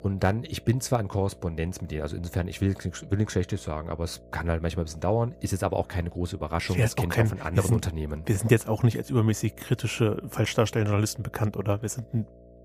und dann, ich bin zwar in Korrespondenz mit denen, also insofern, ich will, will nichts Schlechtes sagen, aber es kann halt manchmal ein bisschen dauern, ist jetzt aber auch keine große Überraschung. Wir das kennt von anderen Unternehmen. Wir sind jetzt auch nicht als übermäßig kritische, falsch Journalisten bekannt, oder? Wir sind ein